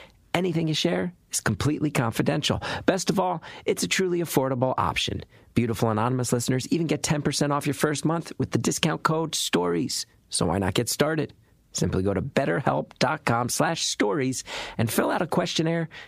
anything you share is completely confidential. Best of all, it's a truly affordable option. Beautiful anonymous listeners even get 10% off your first month with the discount code STORIES. So why not get started? simply go to betterhelp.com/stories and fill out a questionnaire